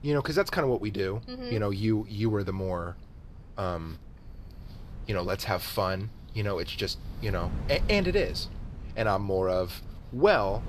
you know cuz that's kind of what we do mm-hmm. you know you you were the more um you know let's have fun you know it's just you know a- and it is and I'm more of well